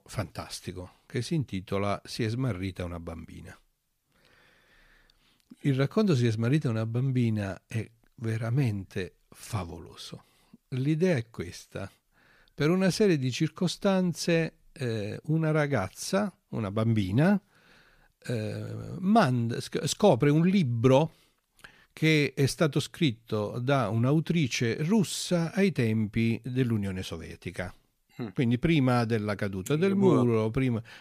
fantastico, che si intitola Si sì è smarrita una bambina. Il racconto si sì è smarrita una bambina è veramente favoloso. L'idea è questa, per una serie di circostanze eh, una ragazza, una bambina, eh, manda, scopre un libro che è stato scritto da un'autrice russa ai tempi dell'Unione Sovietica, mm. quindi prima della caduta Il del muro, muro prima,